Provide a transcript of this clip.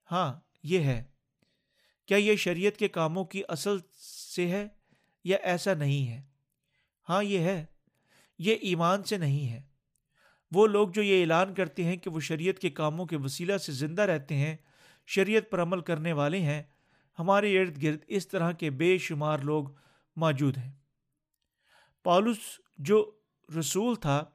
ہاں یہ ہے کیا یہ شریعت کے کاموں کی اصل سے ہے یا ایسا نہیں ہے ہاں یہ ہے یہ ایمان سے نہیں ہے وہ لوگ جو یہ اعلان کرتے ہیں کہ وہ شریعت کے کاموں کے وسیلہ سے زندہ رہتے ہیں شریعت پر عمل کرنے والے ہیں ہمارے ارد گرد اس طرح کے بے شمار لوگ موجود ہیں پالس جو رسول تھا